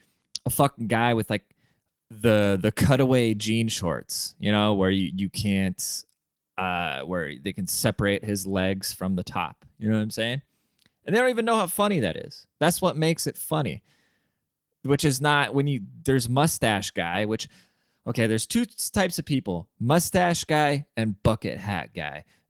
a fucking guy with like the the cutaway jean shorts you know where you, you can't uh where they can separate his legs from the top you know what i'm saying and they don't even know how funny that is that's what makes it funny which is not when you there's mustache guy which okay there's two types of people mustache guy and bucket hat guy